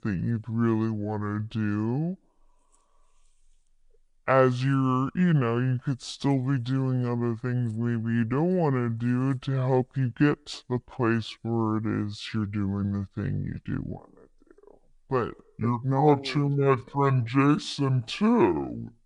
that you'd really want to do as you're, you know, you could still be doing other things maybe you don't want to do to help you get to the place where it is you're doing the thing you do want to do. But you're now to my friend Jason, too.